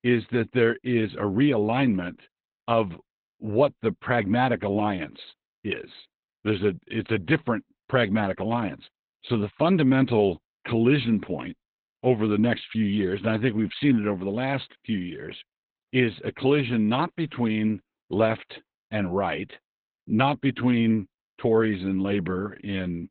is that there is a realignment of what the pragmatic alliance is. There's a, it's a different pragmatic alliance. So the fundamental collision point over the next few years and i think we've seen it over the last few years is a collision not between left and right not between tories and labor in